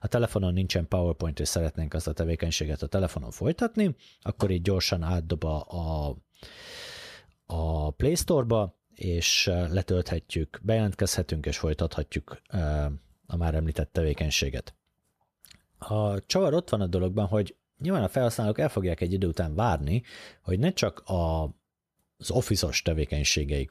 A telefonon nincsen PowerPoint, és szeretnénk azt a tevékenységet a telefonon folytatni, akkor így gyorsan átdoba a, a Play Store-ba, és letölthetjük, bejelentkezhetünk, és folytathatjuk a már említett tevékenységet. A csavar ott van a dologban, hogy nyilván a felhasználók el fogják egy idő után várni, hogy ne csak az office-os